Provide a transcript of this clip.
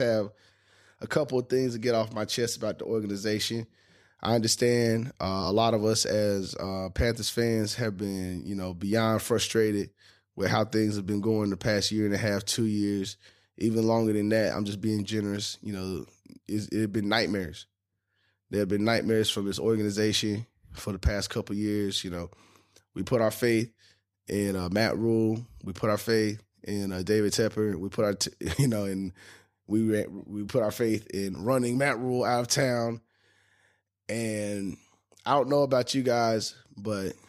have a couple of things to get off my chest about the organization. I understand uh, a lot of us as uh, Panthers fans have been, you know, beyond frustrated. With how things have been going the past year and a half, two years, even longer than that, I'm just being generous. You know, it had been nightmares. There have been nightmares from this organization for the past couple of years. You know, we put our faith in uh, Matt Rule. We put our faith in uh, David Tepper. We put our, t- you know, and we re- we put our faith in running Matt Rule out of town, and. I don't know about you guys, but